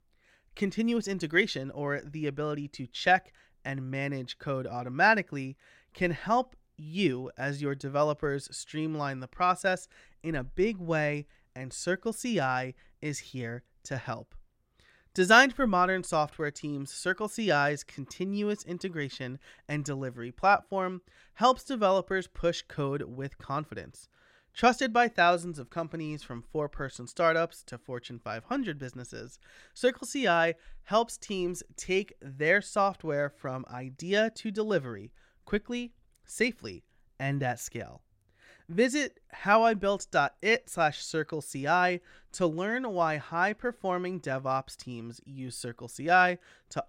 Continuous integration, or the ability to check and manage code automatically, can help. You, as your developers, streamline the process in a big way, and CircleCI is here to help. Designed for modern software teams, CircleCI's continuous integration and delivery platform helps developers push code with confidence. Trusted by thousands of companies, from four person startups to Fortune 500 businesses, CircleCI helps teams take their software from idea to delivery quickly. Safely and at scale. Visit howibuilt.it/slash CircleCI to learn why high-performing DevOps teams use CircleCI to